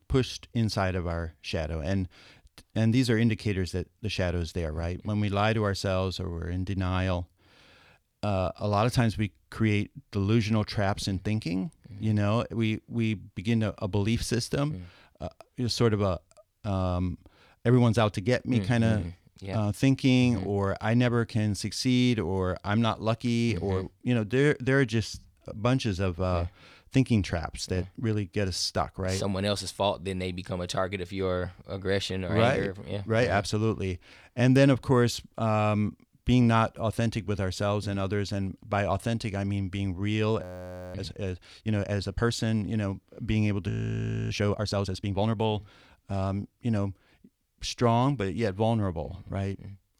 pushed inside of our shadow—and and these are indicators that the shadow is there, right? Mm-hmm. When we lie to ourselves or we're in denial, uh, a lot of times we create delusional traps mm-hmm. in thinking. Mm-hmm. You know, we we begin a, a belief system, mm-hmm. uh, sort of a um "everyone's out to get me" mm-hmm. kind of. Mm-hmm. Uh, thinking, yeah. or I never can succeed, or I'm not lucky, mm-hmm. or you know, there there are just bunches of uh, yeah. thinking traps that yeah. really get us stuck, right? Someone else's fault, then they become a target of your aggression, or right, anger. Yeah. right, yeah. absolutely, and then of course, um, being not authentic with ourselves mm-hmm. and others, and by authentic, I mean being real mm-hmm. as as you know, as a person, you know, being able to show ourselves as being vulnerable, um, you know. Strong but yet vulnerable, right